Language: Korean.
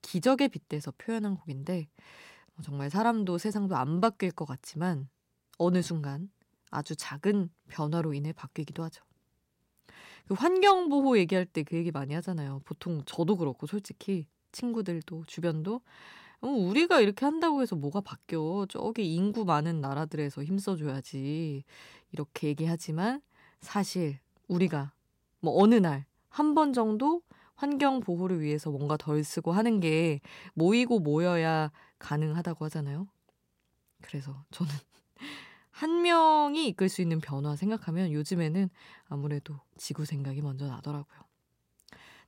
기적에 빗대서 표현한 곡인데, 정말 사람도 세상도 안 바뀔 것 같지만, 어느 순간 아주 작은 변화로 인해 바뀌기도 하죠. 환경보호 얘기할 때그 얘기 많이 하잖아요. 보통 저도 그렇고, 솔직히. 친구들도, 주변도, 우리가 이렇게 한다고 해서 뭐가 바뀌어. 저기 인구 많은 나라들에서 힘써줘야지. 이렇게 얘기하지만 사실 우리가 뭐 어느 날한번 정도 환경보호를 위해서 뭔가 덜 쓰고 하는 게 모이고 모여야 가능하다고 하잖아요. 그래서 저는 한 명이 이끌 수 있는 변화 생각하면 요즘에는 아무래도 지구 생각이 먼저 나더라고요.